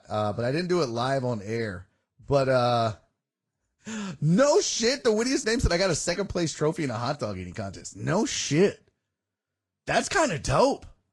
uh, but I didn't do it live on air. But uh no shit. The wittiest name that I got a second place trophy in a hot dog eating contest. No shit. That's kind of dope.